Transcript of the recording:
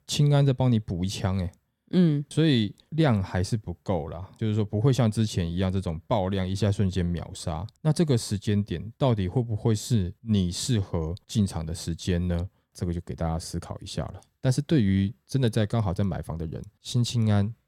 ，轻安在帮你补一枪，诶。嗯，所以量还是不够啦，就是说不会像之前一样这种爆量一下瞬间秒杀。那这个时间点到底会不会是你适合进场的时间呢？这个就给大家思考一下了。但是对于真的在刚好在买房的人，心清安